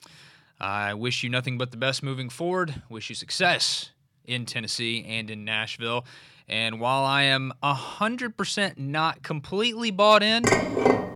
I wish you nothing but the best moving forward. Wish you success in Tennessee and in Nashville. And while I am 100% not completely bought in,